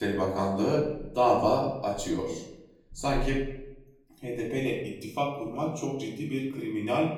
Bakanlığı dava açıyor. Sanki HDP ile ittifak kurmak çok ciddi bir kriminal